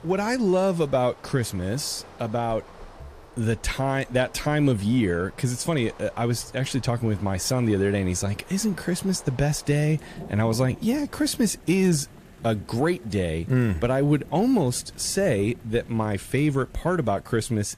what I love about Christmas about the time that time of year because it's funny. I was actually talking with my son the other day, and he's like, "Isn't Christmas the best day?" And I was like, "Yeah, Christmas is." A great day, mm. but I would almost say that my favorite part about Christmas